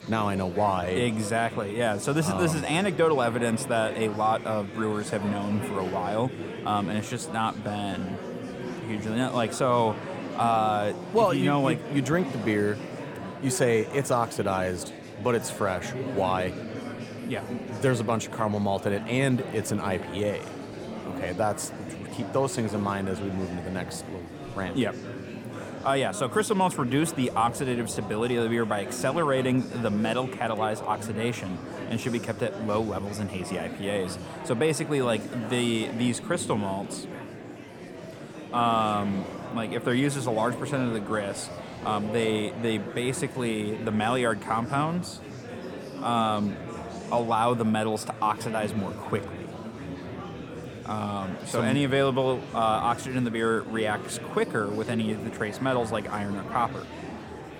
Now I know why. Exactly. Yeah. So this is um, this is anecdotal evidence that a lot of brewers have known for a while, um, and it's just not been hugely not, like so. Uh, well, you, you know, you like you drink the beer, you say it's oxidized, but it's fresh. Why? Yeah. There's a bunch of caramel malt in it, and it's an IPA. Okay, that's keep those things in mind as we move into the next little rant. Yep. Uh, yeah, so crystal malts reduce the oxidative stability of the beer by accelerating the metal-catalyzed oxidation, and should be kept at low levels in hazy IPAs. So basically, like the these crystal malts, um, like if they're used as a large percent of the grist, um, they they basically the malleard compounds um, allow the metals to oxidize more quickly. Um, so any available uh, oxygen in the beer reacts quicker with any of the trace metals like iron or copper,